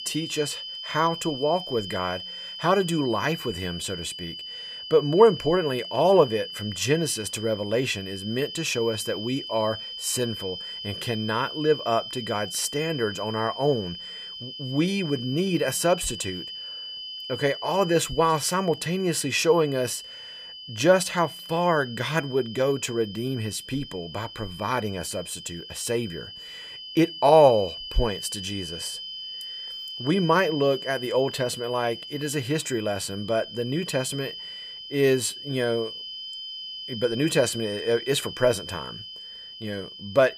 teach us how to walk with God, how to do life with Him, so to speak. But more importantly, all of it from Genesis to Revelation is meant to show us that we are sinful and cannot live up to God's standards on our own. We would need a substitute. Okay, all of this while simultaneously showing us. Just how far God would go to redeem his people by providing a substitute, a savior. It all points to Jesus. We might look at the Old Testament like it is a history lesson, but the New Testament is, you know, but the New Testament is for present time, you know, but